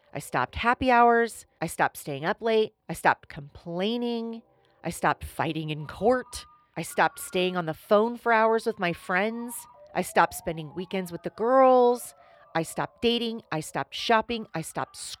I stopped happy hours. I stopped staying up late. I stopped complaining. I stopped fighting in court. I stopped staying on the phone for hours with my friends. I stopped spending weekends with the girls. I stopped dating. I stopped shopping. I stopped